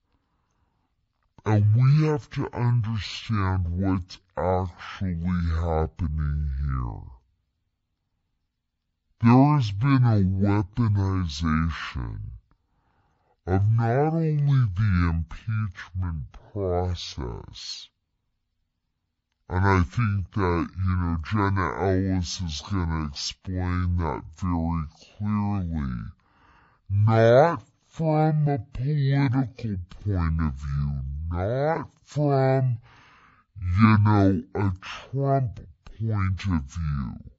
And we have to understand what's actually happening here. There has been a weaponization of not only the impeachment process, and I think that, you know, Jenna Ellis is going to explain that very clearly, not from a political point of view, not from, you know, a Trump point of view,